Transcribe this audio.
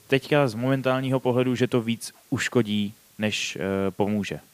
teďka z momentálního pohledu, že to víc uškodí než pomůže.